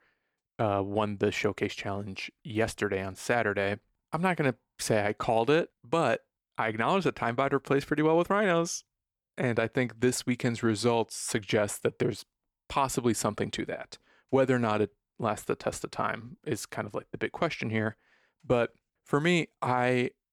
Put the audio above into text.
uh, won the showcase challenge yesterday on Saturday. I'm not going to say I called it, but I acknowledge that Time Binder plays pretty well with rhinos, and I think this weekend's results suggest that there's possibly something to that. Whether or not it lasts the test of time is kind of like the big question here. But for me, I